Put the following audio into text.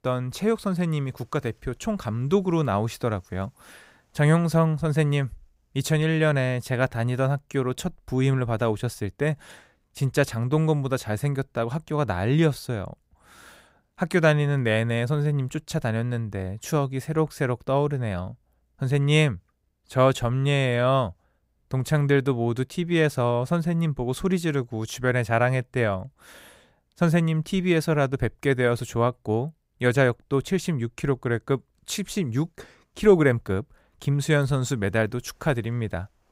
체육선생님이 국가대표 총감독으로 나오시더라고요. 정용성 선생님, 2001년에 제가 다니던 학교로 첫 부임을 받아오셨을 때 진짜 장동건보다 잘생겼다고 학교가 난리였어요. 학교 다니는 내내 선생님 쫓아다녔는데 추억이 새록새록 떠오르네요. 선생님, 저 점례예요. 동창들도 모두 TV에서 선생님 보고 소리 지르고 주변에 자랑했대요. 선생님 TV에서라도 뵙게 되어서 좋았고 여자 역도 76kg급 76kg급 김수현 선수 메달도 축하드립니다.